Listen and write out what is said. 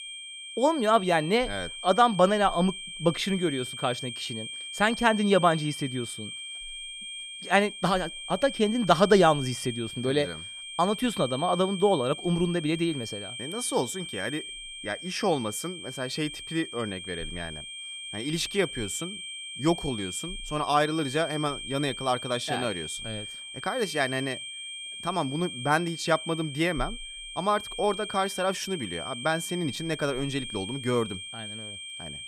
olmuyor abi yani ne evet. adam bana ne amık bakışını görüyorsun karşındaki kişinin. Sen kendini yabancı hissediyorsun yani daha hatta kendini daha da yalnız hissediyorsun. Böyle ederim. anlatıyorsun adama adamın doğal olarak umrunda bile değil mesela. E nasıl olsun ki? Hadi ya iş olmasın. Mesela şey tipi örnek verelim yani. İlişki yani ilişki yapıyorsun, yok oluyorsun. Sonra ayrılırca hemen yana yakın arkadaşlarını yani, arıyorsun. Evet. E kardeş yani hani tamam bunu ben de hiç yapmadım diyemem. Ama artık orada karşı taraf şunu biliyor. Abi ben senin için ne kadar öncelikli olduğumu gördüm. Aynen öyle. Aynen.